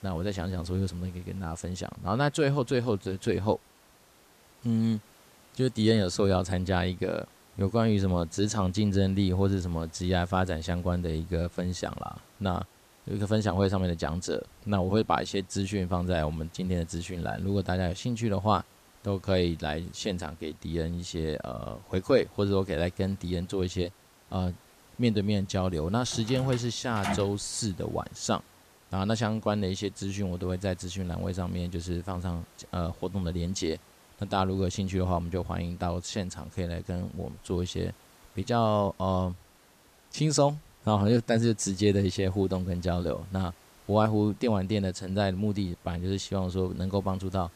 那我再想想说有什么东西可以跟大家分享。然后那最后最后最最后，嗯，就是敌人有受邀参加一个。有关于什么职场竞争力或是什么职业发展相关的一个分享啦，那有一个分享会上面的讲者，那我会把一些资讯放在我们今天的资讯栏，如果大家有兴趣的话，都可以来现场给敌人一些呃回馈，或者说可以来跟敌人做一些呃面对面交流。那时间会是下周四的晚上啊，那相关的一些资讯我都会在资讯栏位上面就是放上呃活动的连接。那大家如果有兴趣的话，我们就欢迎到现场，可以来跟我们做一些比较呃轻松，然后又但是就直接的一些互动跟交流。那不外乎电玩店的存在的目的，本来就是希望说能够帮助到